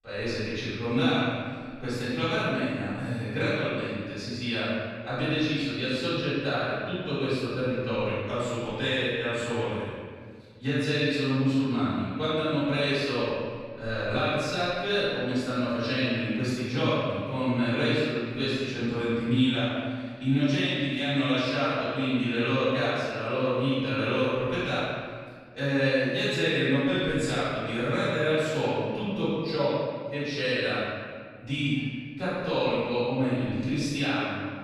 paese che circondava questa enclave armena, eh, gradualmente si sia abbia deciso di assoggettare tutto questo territorio al suo potere e al suo volere. Gli azeri sono musulmani. Quando hanno preso eh, l'Arzak, come stanno facendo in questi giorni con l'esodo di questi 120.000 innocenti che hanno lasciato quindi le loro case, la loro vita, le loro proprietà, eh, gli azeri hanno ben pensato di radere al suolo tutto ciò che c'era di cattolico o meglio di cristiano